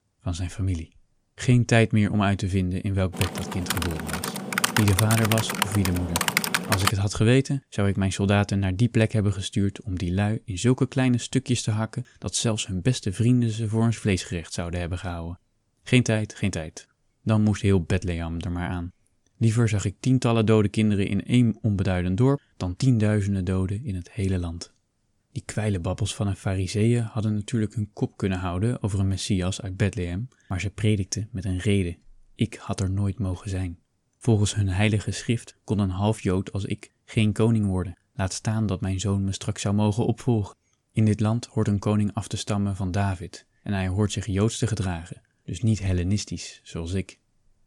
van zijn familie. Geen tijd meer om uit te vinden in welk bed dat kind geboren was. Wie de vader was of wie de moeder. Als ik het had geweten, zou ik mijn soldaten naar die plek hebben gestuurd om die lui in zulke kleine stukjes te hakken dat zelfs hun beste vrienden ze voor een vleesgerecht zouden hebben gehouden. Geen tijd, geen tijd. Dan moest heel Bethlehem er maar aan. Liever zag ik tientallen dode kinderen in één onbeduidend dorp dan tienduizenden doden in het hele land. Die kwijlenbabbels van een fariseeën hadden natuurlijk hun kop kunnen houden over een messias uit Bethlehem, maar ze predikten met een reden. Ik had er nooit mogen zijn. Volgens hun heilige schrift kon een half-Jood als ik geen koning worden. Laat staan dat mijn zoon me straks zou mogen opvolgen. In dit land hoort een koning af te stammen van David, en hij hoort zich Joods te gedragen, dus niet Hellenistisch, zoals ik.